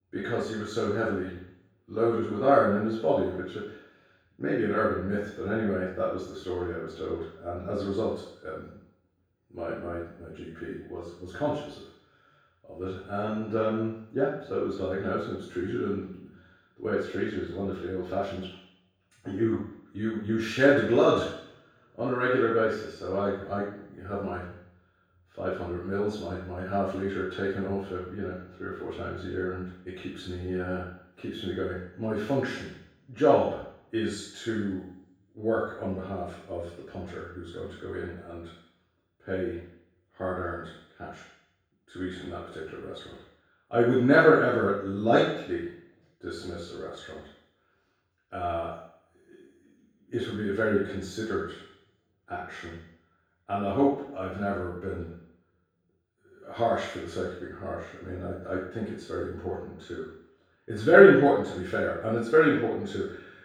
because he was so heavily loaded with iron in his body, which may be an urban myth, but anyway, that was the story I was told. And as a result, um, my, my, my GP was was conscious of of it and um, yeah so it was diagnosed and it was treated and the way it's treated is wonderfully old fashioned you you you shed blood on a regular basis so I I have my five hundred mils my, my half litre taken off every, you know three or four times a year and it keeps me uh, keeps me going my function job is to work on behalf of the punter who's going to go in and. Pay hard-earned cash to eat in that particular restaurant. I would never, ever lightly dismiss a restaurant. Uh, it would be a very considered action, and I hope I've never been harsh for the sake of being harsh. I mean, I I think it's very important to it's very important to be fair, and it's very important to